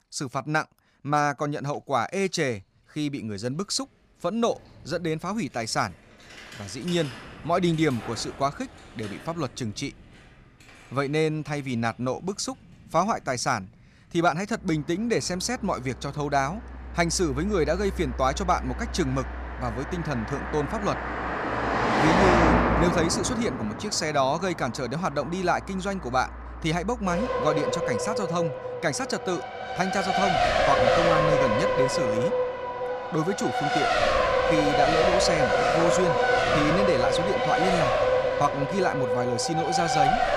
xử phạt nặng mà còn nhận hậu quả ê chề khi bị người dân bức xúc, phẫn nộ dẫn đến phá hủy tài sản. Và dĩ nhiên, mọi đình điểm của sự quá khích đều bị pháp luật trừng trị. Vậy nên thay vì nạt nộ bức xúc, phá hoại tài sản thì bạn hãy thật bình tĩnh để xem xét mọi việc cho thấu đáo. Hành xử với người đã gây phiền toái cho bạn một cách chừng mực và với tinh thần thượng tôn pháp luật. Ví như nếu thấy sự xuất hiện của một chiếc xe đó gây cản trở đến hoạt động đi lại kinh doanh của bạn thì hãy bốc máy gọi điện cho cảnh sát giao thông, cảnh sát trật tự, thanh tra giao thông hoặc công an nơi gần nhất đến xử lý. Đối với chủ phương tiện khi đã lỡ đỗ xe một cách vô duyên thì nên để lại số điện thoại liên lạc hoặc ghi lại một vài lời xin lỗi ra giấy,